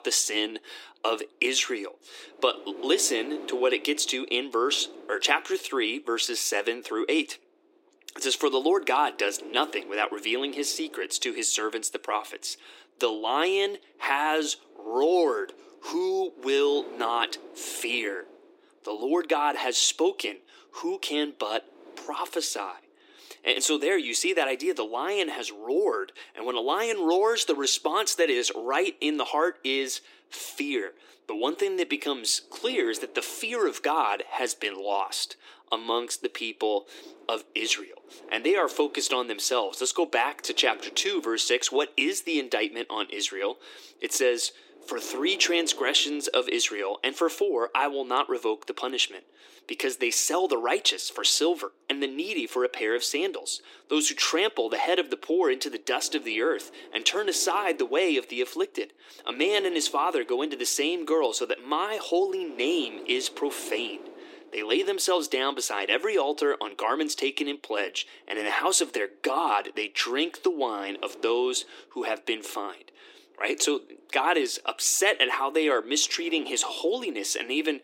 the sin of Israel. But listen to what it gets to in verse or chapter three, verses seven through eight. It says, For the Lord God does nothing without revealing his secrets to his servants, the prophets. The lion has roared. Who will not fear? The Lord God has spoken. Who can but prophesy? And so there you see that idea. The lion has roared. And when a lion roars, the response that is right in the heart is fear. But one thing that becomes clear is that the fear of God has been lost amongst the people of Israel. And they are focused on themselves. Let's go back to chapter 2, verse 6. What is the indictment on Israel? It says, for three transgressions of Israel, and for four, I will not revoke the punishment. Because they sell the righteous for silver, and the needy for a pair of sandals. Those who trample the head of the poor into the dust of the earth, and turn aside the way of the afflicted. A man and his father go into the same girl, so that my holy name is profaned. They lay themselves down beside every altar on garments taken in pledge, and in the house of their God they drink the wine of those who have been fined. Right? So God is upset at how they are mistreating his holiness. And even